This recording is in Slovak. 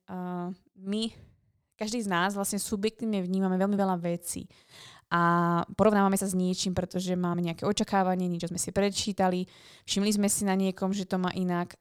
uh, my, každý z nás, vlastne subjektívne vnímame veľmi veľa vecí a porovnávame sa s niečím, pretože máme nejaké očakávanie, niečo sme si prečítali, všimli sme si na niekom, že to má inak